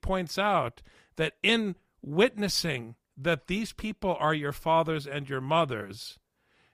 points out that in witnessing that these people are your fathers and your mothers.